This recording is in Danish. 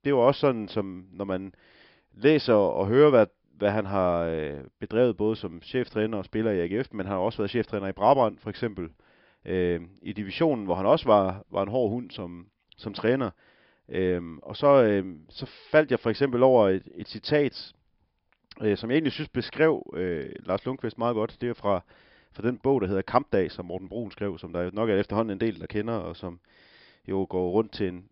er jo også sådan, som når man læser og hører, hvad, hvad han har bedrevet både som cheftræner og spiller i AGF, men han har også været cheftræner i Brabrand for eksempel, øhm, i divisionen, hvor han også var, var en hård hund som, som træner. Øh, og så øh, så faldt jeg for eksempel over et, et citat øh, som jeg egentlig synes beskrev øh, Lars Lundqvist meget godt det er fra fra den bog der hedder Kampdag som Morten Bruun skrev som der jo nok er efterhånden en del der kender og som jo går rundt til en,